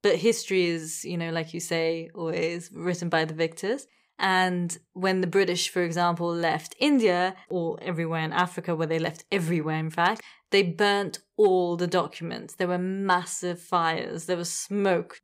But history is, you know, like you say, always written by the victors. And when the British, for example, left India or everywhere in Africa, where they left everywhere, in fact, they burnt all the documents. There were massive fires, there was smoke,